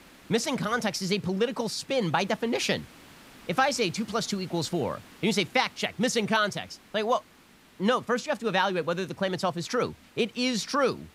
missing context is a political spin by definition if i say 2 plus 2 equals 4 and you say fact check missing context like well no first you have to evaluate whether the claim itself is true it is true